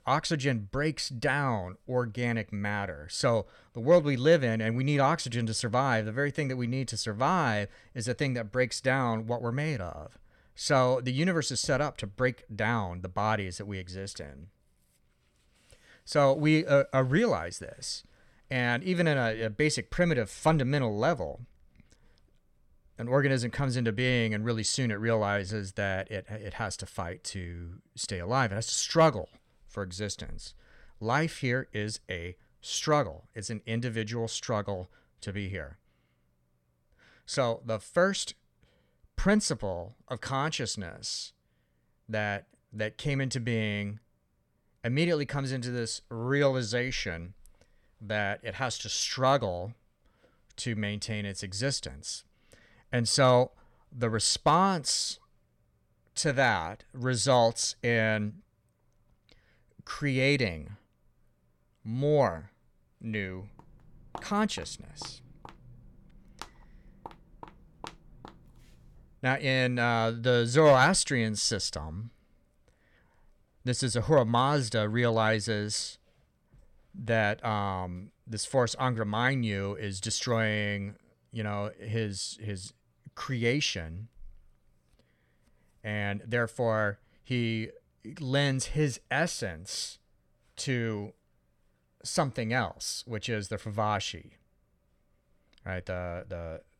Oxygen breaks down organic matter. So, the world we live in and we need oxygen to survive, the very thing that we need to survive is the thing that breaks down what we're made of. So, the universe is set up to break down the bodies that we exist in. So, we uh, uh, realize this. And even in a, a basic, primitive, fundamental level, an organism comes into being and really soon it realizes that it, it has to fight to stay alive. It has to struggle for existence. Life here is a struggle, it's an individual struggle to be here. So, the first principle of consciousness that, that came into being immediately comes into this realization that it has to struggle to maintain its existence. And so, the response to that results in creating more new consciousness. Now, in uh, the Zoroastrian system, this is Ahura Mazda realizes that um, this force Angra Mainyu is destroying. You know his his creation and therefore he lends his essence to something else, which is the favashi, right the the